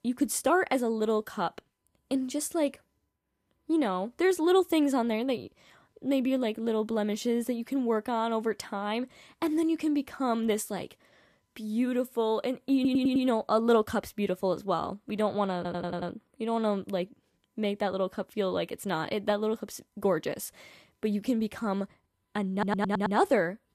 you could start as a little cup, and just like, you know, there's little things on there that you, maybe like little blemishes that you can work on over time, and then you can become this like beautiful, and you know, a little cup's beautiful as well. We don't wanna, you don't wanna like, make that little cup feel like it's not. It, that little cup's gorgeous, but you can become another